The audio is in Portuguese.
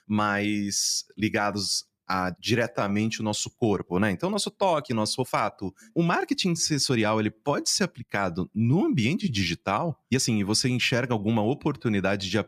mais ligados. A, diretamente o nosso corpo né então nosso toque nosso olfato o marketing sensorial ele pode ser aplicado no ambiente digital e assim você enxerga alguma oportunidade de